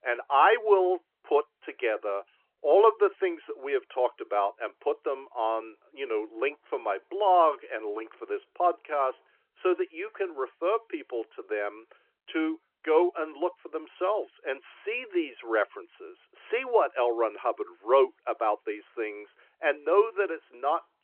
And I will put together all of the things that we have talked about and put them on, you know, link for my blog and link for this podcast so that you can refer people to them to. Go and look for themselves and see these references, see what L. Ron Hubbard wrote about these things, and know that it's not